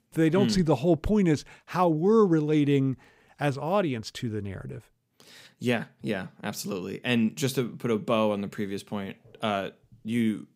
they don't mm. see the whole point is how we're relating as audience to the narrative. Yeah, yeah, absolutely. And just to put a bow on the previous point, uh, you